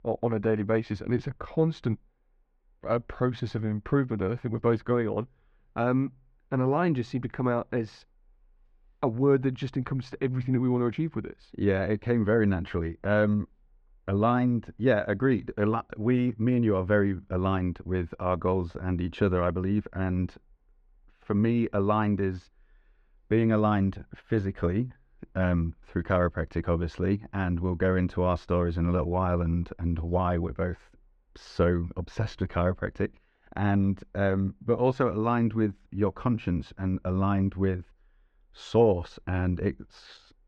on a daily basis and it's a constant uh, process of improvement that i think we're both going on um, and aligned just seemed to come out as a word that just encompasses everything that we want to achieve with this yeah it came very naturally um, aligned yeah agreed we me and you are very aligned with our goals and each other i believe and for me aligned is being aligned physically um, through chiropractic, obviously, and we'll go into our stories in a little while, and, and why we're both so obsessed with chiropractic, and um, but also aligned with your conscience and aligned with source, and it's